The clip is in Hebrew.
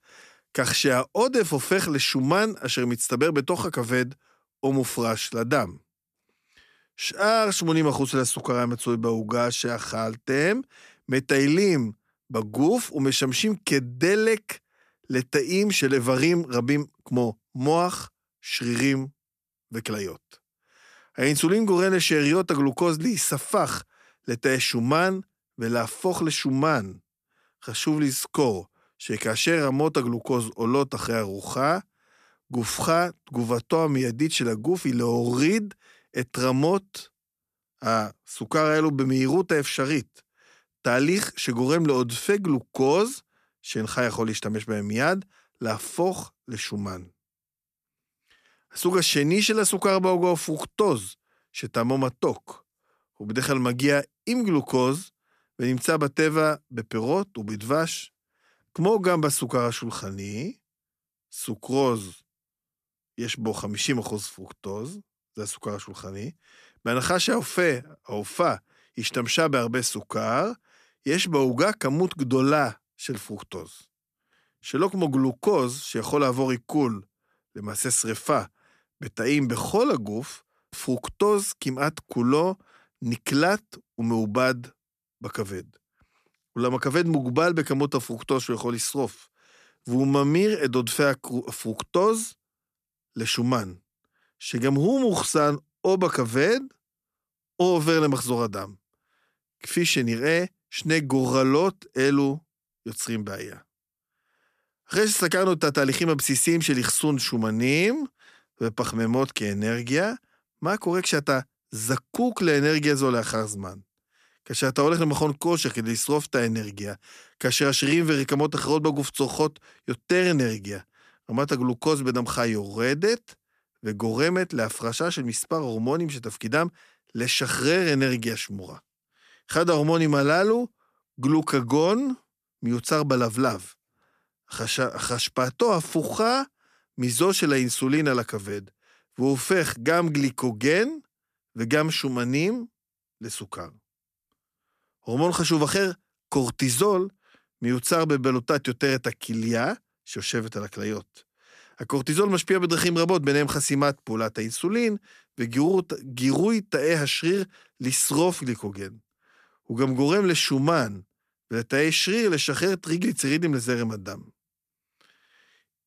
כך שהעודף הופך לשומן אשר מצטבר בתוך הכבד או מופרש לדם. שאר 80% של הסוכר המצוי בעוגה שאכלתם מטיילים בגוף ומשמשים כדלק לתאים של איברים רבים כמו מוח, שרירים, וכליות. האינסולין גורם לשאריות הגלוקוז להיספח לתאי שומן ולהפוך לשומן. חשוב לזכור שכאשר רמות הגלוקוז עולות אחרי ארוחה, גופך, תגובתו המיידית של הגוף היא להוריד את רמות הסוכר האלו במהירות האפשרית, תהליך שגורם לעודפי גלוקוז, שאינך יכול להשתמש בהם מיד, להפוך לשומן. הסוג השני של הסוכר בעוגה הוא פרוקטוז, שטעמו מתוק. הוא בדרך כלל מגיע עם גלוקוז ונמצא בטבע בפירות ובדבש. כמו גם בסוכר השולחני, סוכרוז, יש בו 50% פרוקטוז, זה הסוכר השולחני. בהנחה שהעופה ההופה, השתמשה בהרבה סוכר, יש בעוגה כמות גדולה של פרוקטוז. שלא כמו גלוקוז, שיכול לעבור עיכול, למעשה שריפה, בתאים בכל הגוף, פרוקטוז כמעט כולו נקלט ומעובד בכבד. אולם הכבד מוגבל בכמות הפרוקטוז שהוא יכול לשרוף, והוא ממיר את עודפי הפרוקטוז לשומן, שגם הוא מאוחסן או בכבד או עובר למחזור הדם. כפי שנראה, שני גורלות אלו יוצרים בעיה. אחרי שסקרנו את התהליכים הבסיסיים של אחסון שומנים, ופחמימות כאנרגיה, מה קורה כשאתה זקוק לאנרגיה זו לאחר זמן? כאשר אתה הולך למכון כושר כדי לשרוף את האנרגיה, כאשר השרירים ורקמות אחרות בגוף צורכות יותר אנרגיה, רמת הגלוקוז בדמך יורדת וגורמת להפרשה של מספר הורמונים שתפקידם לשחרר אנרגיה שמורה. אחד ההורמונים הללו, גלוקגון, מיוצר בלבלב, אך החש... השפעתו הפוכה מזו של האינסולין על הכבד, והוא הופך גם גליקוגן וגם שומנים לסוכר. הורמון חשוב אחר, קורטיזול, מיוצר בבלוטת יותרת הכליה שיושבת על הכליות. הקורטיזול משפיע בדרכים רבות, ביניהם חסימת פעולת האינסולין וגירוי וגירו... תאי השריר לשרוף גליקוגן. הוא גם גורם לשומן ולתאי שריר לשחרר טריגליצרידים לזרם הדם.